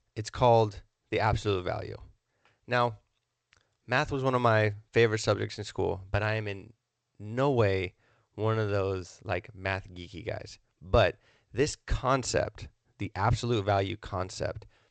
it's called the absolute value. Now, math was one of my favorite subjects in school, but I am in no way one of those like math geeky guys. But this concept, the absolute value concept,